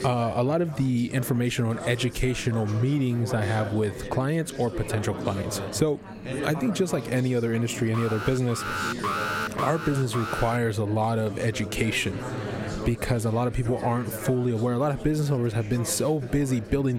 uh, a lot of the information on educational meetings I have with clients or potential clients. So, I think just like any other industry, any other business, our business requires a lot of education because a lot of people aren't fully aware. A lot of business owners have been so busy building